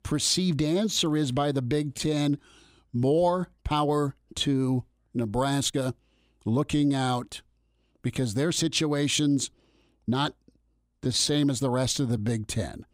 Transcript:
perceived answer is by the Big Ten, more power to Nebraska looking out because their situation's not the same as the rest of the Big Ten.